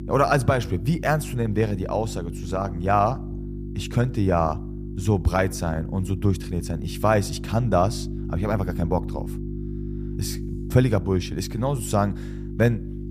oder als Beispiel, wie ernst zu nehmen wäre die Aussage zu sagen, ja, ich könnte ja so breit sein und so durchtrainiert sein, ich weiß, ich kann das, aber ich habe einfach gar keinen Bock drauf. Ist völliger Bullshit. Ist genauso zu sagen, wenn